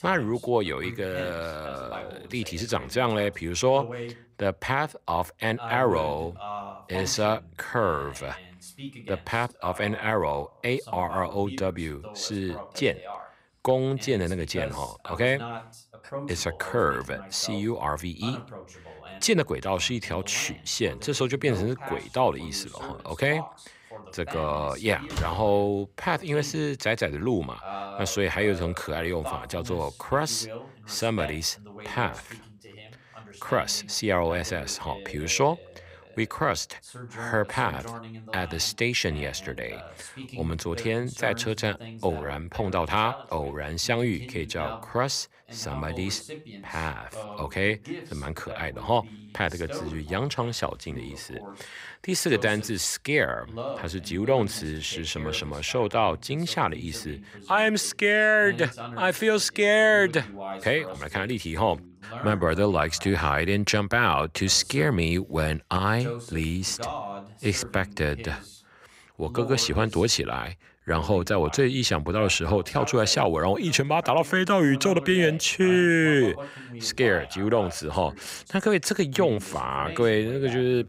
那如果有一个例题是长这样嘞，比如说，the path of an arrow is a curve。the path of an arrow，A R R O W 是箭，弓箭的那个箭哈。OK，is、okay? a curve，C U R V E。箭的轨道是一条曲线，这时候就变成是轨道的意思了哈。OK，这个 Yeah，然后 path 因为是窄窄的路嘛，那所以还有一种可爱的用法叫做 cross somebody's path，cross C-R-O-S-S 哈，比如说 we crossed her path at the station yesterday，我们昨天在车站偶然碰到她，偶然相遇可以叫 cross somebody's。Path, okay? So, I'm This dance is scare. 它是极物动词,是什么什么, I'm scared. I feel scared. Okay? 我们来看看例题, My brother likes to hide and jump out to scare me when I least expected. 我哥哥喜欢躲起来，然后在我最意想不到的时候跳出来吓我，然后一拳把他打到飞到宇宙的边缘去。Scare 及物动词哈，那各位这个用法，各位那个就是